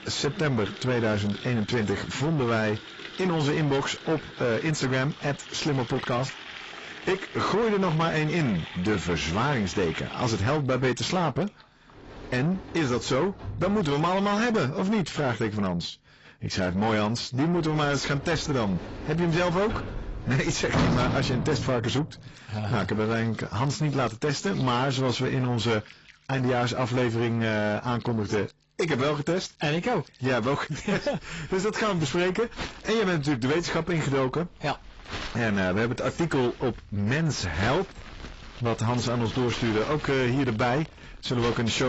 september 2021. vonden wij in onze inbox op uh, Instagram at @slimmerpodcast. Ik gooi er nog maar één in: de verzwaringsdeken. Als het helpt bij beter slapen en is dat zo, dan moeten we hem allemaal hebben of niet? Vraagde ik van Hans. Ik schrijf mooi Hans. Die moeten we maar eens gaan testen dan. Heb je hem zelf ook? Nee, zegt hij. Maar als je een testvarken zoekt, uh-huh. nou, ik heb uiteindelijk Hans niet laten testen. Maar zoals we in onze eindjaarsaflevering uh, aankondigde. Ik heb wel getest. En ik ook. Jij hebt ook. Getest. Dus dat gaan we bespreken. En je bent natuurlijk de wetenschap ingedoken. Ja. En uh, we hebben het artikel op Men's Health, wat Hans aan ons doorstuurde, ook uh, hier erbij. Zullen we ook in de